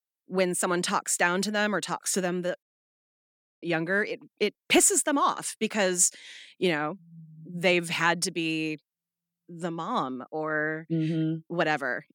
when someone talks down to them or talks to them that, lot younger, it it pisses them off because you know they've had to be the mom or mm-hmm. whatever